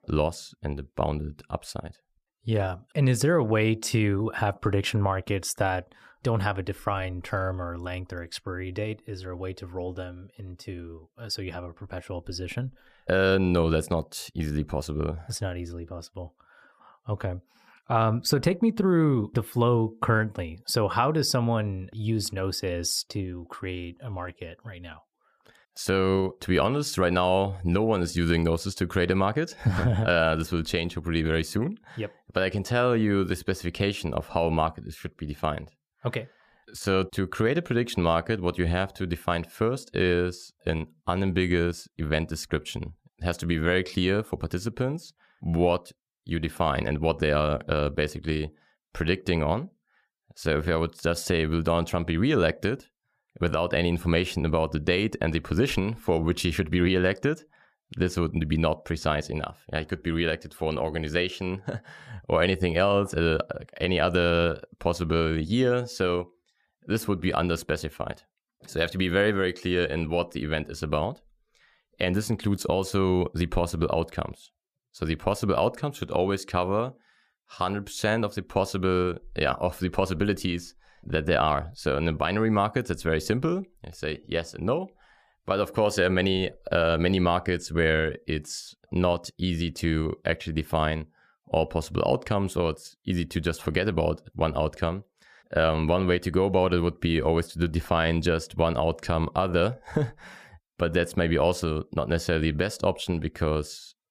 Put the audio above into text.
loss and a bounded upside. Yeah. And is there a way to have prediction markets that don't have a defined term or length or expiry date? Is there a way to roll them into uh, so you have a perpetual position? Uh, no, that's not easily possible. It's not easily possible. Okay. Um, so take me through the flow currently. So, how does someone use Gnosis to create a market right now? so to be honest right now no one is using gnosis to create a market uh, this will change hopefully very soon yep. but i can tell you the specification of how a market should be defined okay so to create a prediction market what you have to define first is an unambiguous event description it has to be very clear for participants what you define and what they are uh, basically predicting on so if i would just say will donald trump be reelected Without any information about the date and the position for which he should be re-elected, this would be not precise enough. He could be re-elected for an organization or anything else, uh, any other possible year. So this would be underspecified. So you have to be very, very clear in what the event is about, and this includes also the possible outcomes. So the possible outcomes should always cover 100% of the possible, yeah, of the possibilities. That there are. So in the binary markets, it's very simple. I say yes and no. But of course, there are many, uh, many markets where it's not easy to actually define all possible outcomes or it's easy to just forget about one outcome. Um, One way to go about it would be always to define just one outcome other. But that's maybe also not necessarily the best option because